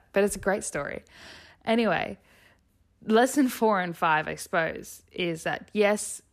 but it's a great story. Anyway, lesson four and five, I suppose, is that yes,